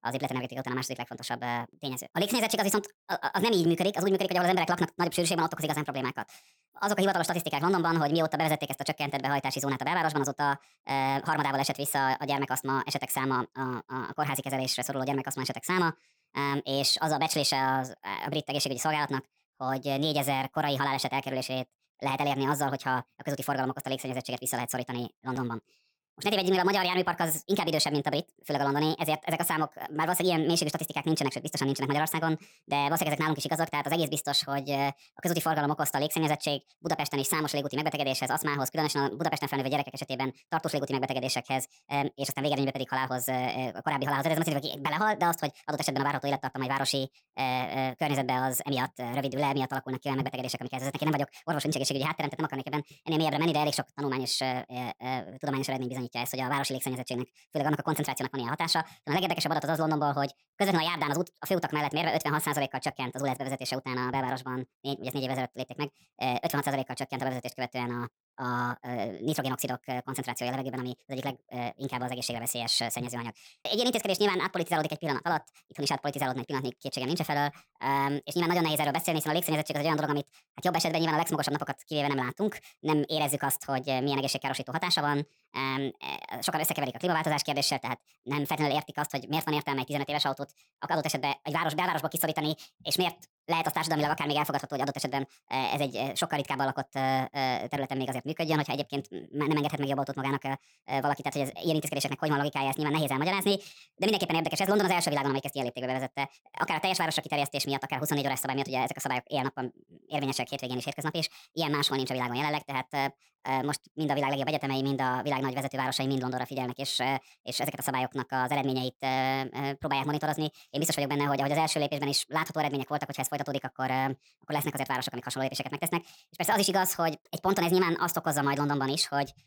az épületenergetika után a második legfontosabb tényező. A légszennyezettség az viszont az nem így működik, az úgy működik, hogy ahol az emberek laknak nagyobb sűrűségben, ott okoz igazán problémákat. Azok a hivatalos statisztikák Londonban, hogy mióta bevezették ezt a csökkentett behajtási zónát a belvárosban, azóta harmadával esett vissza a gyermekasztma esetek száma, a, a kórházi kezelésre szoruló gyermekasztma esetek száma, és az a becslése az, a brit egészségügyi szolgálatnak, hogy négyezer korai haláleset elkerülését lehet elérni azzal, hogyha a közúti forgalom a légszennyezettséget vissza lehet szorítani Londonban. Most ne tévedjünk, a magyar járműpark az inkább idősebb, mint a brit, főleg a londoni, ezért ezek a számok, már valószínűleg ilyen mélységű statisztikák nincsenek, sőt biztosan nincsenek Magyarországon, de valószínűleg ezek nálunk is igazak, tehát az egész biztos, hogy a közúti forgalom okozta a légszennyezettség, Budapesten is számos léguti megbetegedéshez, aszmához, különösen a Budapesten felnővő gyerekek esetében tartós léguti megbetegedésekhez, és aztán végeredményben pedig halálhoz, korábbi halálhoz. De ez nem azt jelenti, hogy belehal, de azt, hogy adott esetben a várható élettartamai városi környezetbe az emiatt rövidül le, emiatt alakulnak ki olyan megbetegedések, amikhez ez vezetnek. Én nem vagyok orvos, vagy nincs egészségügyi hátterem, tehát nem akarnék ebben ennél mélyebbre menni, de elég sok tanulmány és tudományos eredmény bizonyítja ezt, hogy a városi légszennyezettségnek, főleg annak a koncentrációnak van ilyen hatása. A legérdekesebb adat az az Londonból, hogy Közvetlenül a járdán az út, a főutak mellett mérve 56%-kal csökkent az ULEZ bevezetése után a belvárosban, négy, ugye 4 négy évvel ezelőtt lépték meg, 56%-kal csökkent a bevezetést követően a, a, a nitrogénoxidok koncentrációja levegőben, ami az egyik leginkább az egészségre veszélyes szennyezőanyag. Egy ilyen intézkedés nyilván átpolitizálódik egy pillanat alatt, itthon is átpolitizálódna egy pillanat, még kétségem nincs -e felől, és nyilván nagyon nehéz erről beszélni, hiszen a légszennyezettség az egy olyan dolog, amit hát jobb esetben nyilván a legszmogosabb napokat kivéve nem látunk, nem érezzük azt, hogy milyen egészségkárosító hatása van, sokan összekeverik a klímaváltozás kérdéssel, tehát nem feltétlenül értik azt, hogy miért van értelme egy 15 éves autót adott esetben egy város, belvárosból kiszorítani, és miért lehet az társadalmilag akár még elfogadható, hogy adott esetben ez egy sokkal ritkábban lakott területen még azért működjön, hogyha egyébként nem engedhet meg jobb autót magának valaki, tehát hogy ez, ilyen intézkedéseknek hogy van logikája, ezt nyilván nehéz elmagyarázni de mindenképpen érdekes ez. London az első világon, amelyik ezt ilyen léptékbe bevezette. Akár a teljes városra kiterjesztés miatt, akár a 24 órás szabály miatt, ugye ezek a szabályok éjjel napon érvényesek, hétvégén is, hétköznap is. Ilyen máshol nincs a világon jelenleg, tehát most mind a világ legjobb egyetemei, mind a világ nagy városai mind Londonra figyelnek, és és ezeket a szabályoknak az eredményeit e, e, próbálják monitorozni. Én biztos vagyok benne, hogy ahogy az első lépésben is látható eredmények voltak, hogyha ez folytatódik, akkor, e, akkor lesznek azért városok, amik hasonló lépéseket megtesznek. És persze az is igaz, hogy egy ponton ez nyilván azt okozza majd Londonban is, hogy,